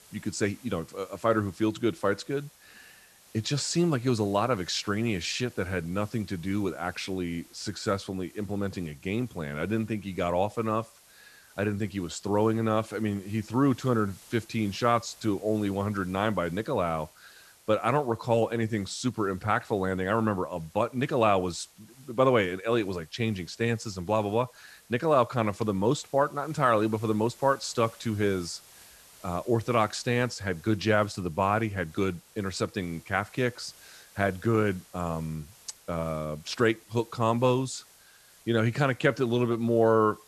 you could say, you know, a fighter who feels good fights good. It just seemed like it was a lot of extraneous shit that had nothing to do with actually successfully implementing a game plan. I didn't think he got off enough. I didn't think he was throwing enough. I mean, he threw two hundred fifteen shots to only one hundred nine by Nikolau, but I don't recall anything super impactful landing. I remember a but Nikolau was, by the way, and Elliot was like changing stances and blah blah blah. Nikolau kind of, for the most part, not entirely, but for the most part, stuck to his. Uh, orthodox stance had good jabs to the body had good intercepting calf kicks had good um, uh, straight hook combos you know he kind of kept it a little bit more